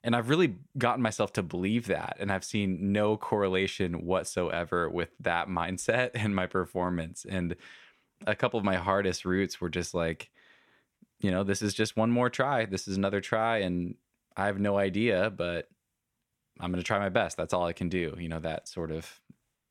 and I've really gotten myself to believe that and I've seen no correlation whatsoever with that mindset and my performance and a couple of my hardest roots were just like you know this is just one more try this is another try and I have no idea but I'm gonna try my best. That's all I can do. You know that sort of,